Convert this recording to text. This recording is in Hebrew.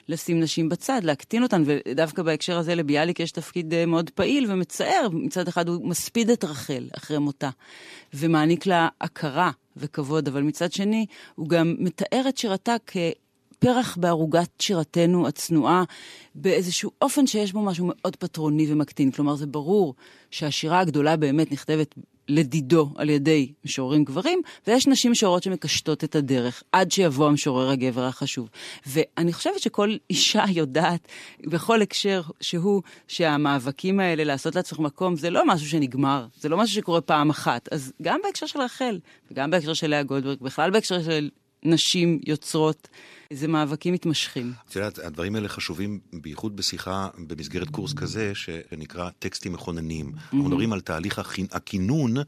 לשים נשים בצד, להקטין אותן, ודווקא בהקשר הזה לביאליק יש תפקיד מאוד פעיל ומצער, מצד אחד הוא מספיד את רחל אחרי מותה, ומעניק לה הכרה וכבוד, אבל מצד שני הוא גם מתאר את שירתה כפרח בערוגת שירתנו הצנועה, באיזשהו אופן שיש בו משהו מאוד פטרוני ומקטין. כלומר, זה ברור שהשירה הגדולה באמת נכתבת... לדידו על ידי משוררים גברים, ויש נשים משורות שמקשטות את הדרך עד שיבוא המשורר הגבר החשוב. ואני חושבת שכל אישה יודעת בכל הקשר שהוא שהמאבקים האלה לעשות לעצמך מקום זה לא משהו שנגמר, זה לא משהו שקורה פעם אחת. אז גם בהקשר של רחל, וגם בהקשר של לאה גולדברג, בכלל בהקשר של נשים יוצרות... איזה מאבקים מתמשכים. את יודעת, הדברים האלה חשובים בייחוד בשיחה במסגרת mm-hmm. קורס כזה, שנקרא טקסטים מכוננים. אנחנו mm-hmm. מדברים על תהליך הכ... הכינון,